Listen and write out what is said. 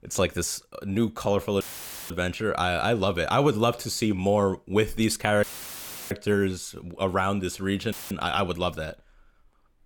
it's like this new colorful adventure. I, I love it. I would love to see more with these characters around this region. I, I would love that.